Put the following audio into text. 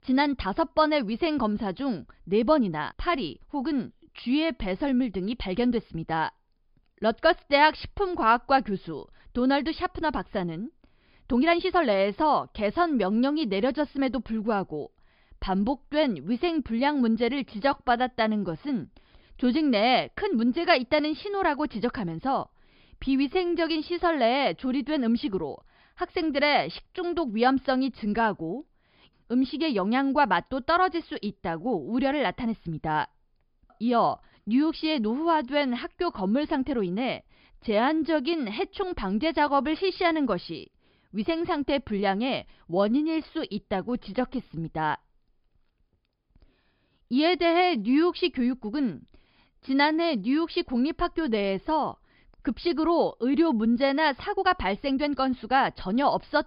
지난 5번의 위생검사 중 4번이나 파리 혹은 쥐의 배설물 등이 발견됐습니다. 럿거스 대학 식품과학과 교수 도널드 샤프너 박사는 동일한 시설 내에서 개선 명령이 내려졌음에도 불구하고 반복된 위생 불량 문제를 지적받았다는 것은 조직 내에 큰 문제가 있다는 신호라고 지적하면서 비위생적인 시설 내에 조리된 음식으로 학생들의 식중독 위험성이 증가하고 음식의 영양과 맛도 떨어질 수 있다고 우려를 나타냈습니다. 이어 뉴욕시의 노후화된 학교 건물 상태로 인해 제한적인 해충 방제 작업을 실시하는 것이 위생 상태 불량의 원인일 수 있다고 지적했습니다. 이에 대해 뉴욕시 교육국은 지난해 뉴욕시 공립학교 내에서 급식으로 의료 문제나 사고가 발생된 건수가 전혀